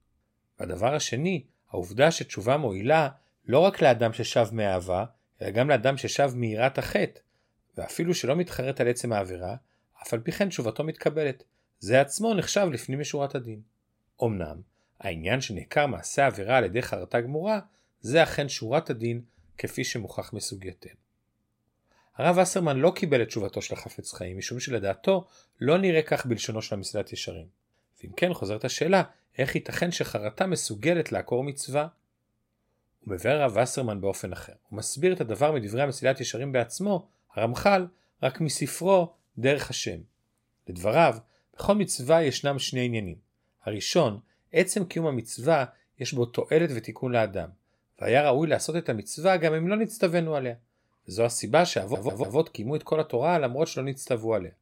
והדבר השני, העובדה שתשובה מועילה, לא רק לאדם ששב מאהבה, אלא גם לאדם ששב מיראת החטא, ואפילו שלא מתחרט על עצם העבירה, אף על פי כן תשובתו מתקבלת, זה עצמו נחשב לפנים משורת הדין. אמנם, העניין שנעקר מעשה העבירה על ידי חרטה גמורה, זה אכן שורת הדין, כפי שמוכח מסוגייתנו. הרב אסרמן לא קיבל את תשובתו של החפץ חיים, משום שלדעתו לא נראה כך בלשונו של המסעדת ישרים. ואם כן חוזרת השאלה, איך ייתכן שחרטה מסוגלת לעקור מצווה? רב וסרמן באופן אחר, הוא מסביר את הדבר מדברי המסילת ישרים בעצמו, הרמח"ל, רק מספרו דרך השם. לדבריו, בכל מצווה ישנם שני עניינים. הראשון, עצם קיום המצווה יש בו תועלת ותיקון לאדם, והיה ראוי לעשות את המצווה גם אם לא נצטווינו עליה. וזו הסיבה שאבות קיימו את כל התורה למרות שלא נצטוו עליה,